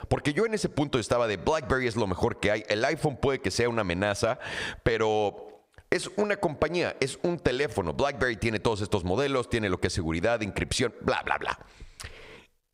Porque yo en ese punto estaba de BlackBerry es lo mejor que hay. El iPhone puede que sea una amenaza, pero es una compañía, es un teléfono. BlackBerry tiene todos estos modelos, tiene lo que es seguridad, inscripción, bla, bla, bla.